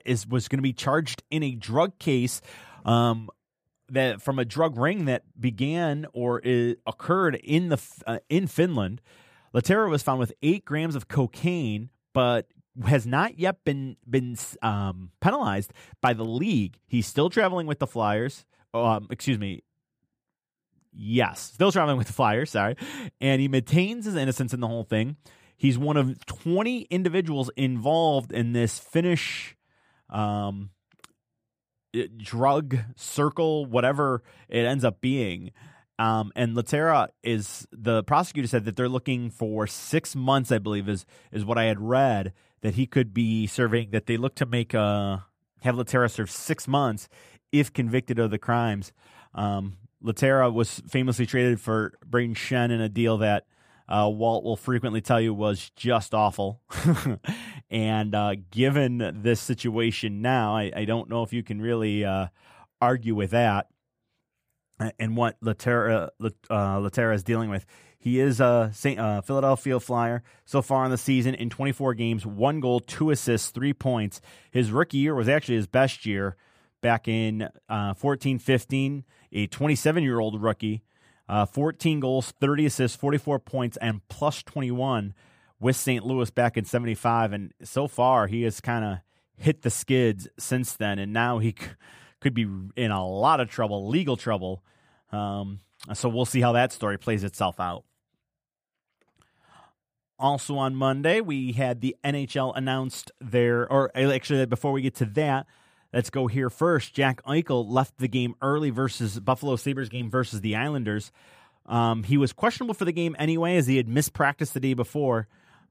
is was going to be charged in a drug case. Um that from a drug ring that began or is occurred in the uh, in Finland Laterra was found with 8 grams of cocaine but has not yet been been um penalized by the league he's still traveling with the flyers um excuse me yes still traveling with the flyers sorry and he maintains his innocence in the whole thing he's one of 20 individuals involved in this Finnish. um drug circle, whatever it ends up being. Um, and Latera is, the prosecutor said that they're looking for six months, I believe, is is what I had read, that he could be serving, that they look to make, uh, have Latera serve six months if convicted of the crimes. Um, Latera was famously traded for Brayden Shen in a deal that uh, Walt will frequently tell you was just awful. And uh, given this situation now, I, I don't know if you can really uh, argue with that and what Latera uh, is dealing with. He is a Saint, uh, Philadelphia Flyer so far in the season in 24 games, one goal, two assists, three points. His rookie year was actually his best year back in uh, 14, 15, a 27 year old rookie, uh, 14 goals, 30 assists, 44 points, and plus 21 with st. louis back in 75, and so far he has kind of hit the skids since then, and now he c- could be in a lot of trouble, legal trouble. Um, so we'll see how that story plays itself out. also on monday, we had the nhl announced there. or actually, before we get to that, let's go here first. jack eichel left the game early versus buffalo sabres game versus the islanders. Um, he was questionable for the game anyway, as he had mispracticed the day before.